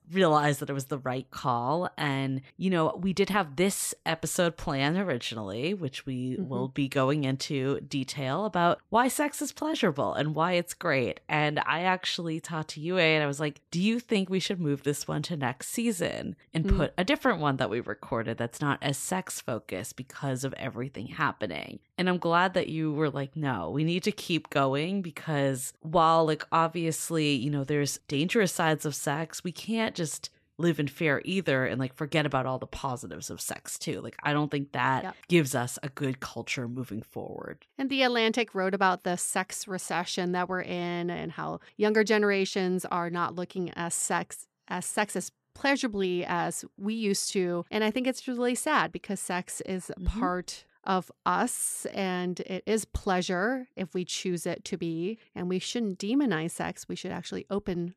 realize that it was the right call. And, you know, we did have this episode planned originally, which we mm-hmm. will be going into detail about why sex is pleasurable and why it's great. And I actually talked to UA and I was like, do you think we should move this one to next season and mm-hmm. put a different one that we recorded that's not as sex focused because of everything? Thing happening and I'm glad that you were like no we need to keep going because while like obviously you know there's dangerous sides of sex we can't just live in fear either and like forget about all the positives of sex too like I don't think that yep. gives us a good culture moving forward and the Atlantic wrote about the sex recession that we're in and how younger generations are not looking at sex as sex as pleasurably as we used to and I think it's really sad because sex is mm-hmm. part of us and it is pleasure if we choose it to be and we shouldn't demonize sex we should actually open